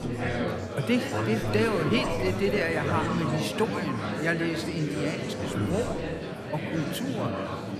Og det, det, det er jo helt det, det der, jeg har med historien. Jeg læste indianske sprog og kultur.